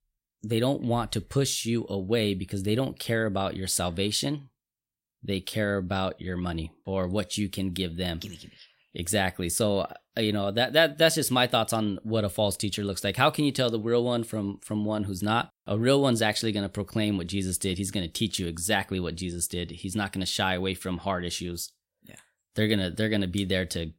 they don't want to push you away because they don't care about your salvation they care about your money or what you can give them give me, give me. Exactly. So, uh, you know, that that that's just my thoughts on what a false teacher looks like. How can you tell the real one from from one who's not? A real one's actually going to proclaim what Jesus did. He's going to teach you exactly what Jesus did. He's not going to shy away from hard issues. Yeah. They're going to they're going to be there to